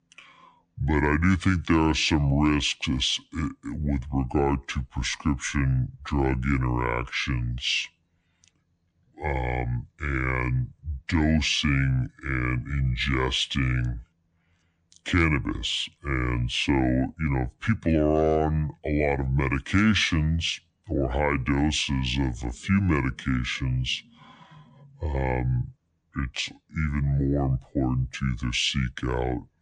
but I do think there are some risks with regard to prescription drug interactions um, and dosing and ingesting cannabis and so you know if people are on a lot of medications or high doses of a few medications um, it's even more important to either seek out